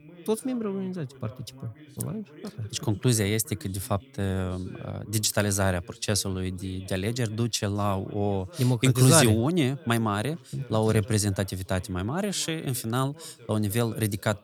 toți membrii organizației participă. Știu, deci, concluzia este că, de fapt, digitalizarea procesului de, de alegeri duce la o incluziune mai mare, la o reprezentativitate mai mare și, da. în final, la un nivel ridicat